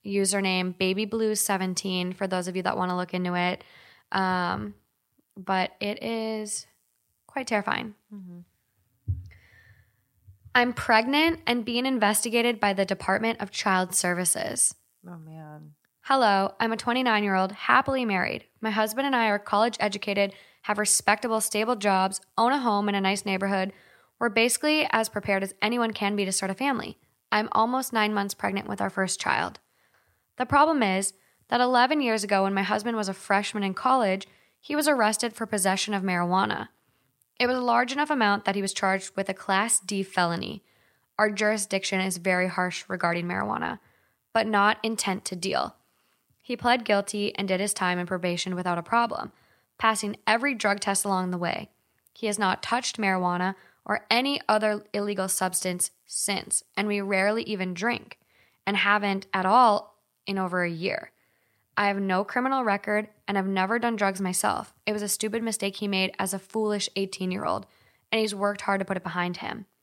username babyblue17 for those of you that want to look into it um, but it is quite terrifying. mm-hmm. I'm pregnant and being investigated by the Department of Child Services. Oh, man. Hello, I'm a 29 year old, happily married. My husband and I are college educated, have respectable, stable jobs, own a home in a nice neighborhood. We're basically as prepared as anyone can be to start a family. I'm almost nine months pregnant with our first child. The problem is that 11 years ago, when my husband was a freshman in college, he was arrested for possession of marijuana. It was a large enough amount that he was charged with a Class D felony. Our jurisdiction is very harsh regarding marijuana, but not intent to deal. He pled guilty and did his time in probation without a problem, passing every drug test along the way. He has not touched marijuana or any other illegal substance since, and we rarely even drink, and haven't at all in over a year i have no criminal record and i've never done drugs myself it was a stupid mistake he made as a foolish 18-year-old and he's worked hard to put it behind him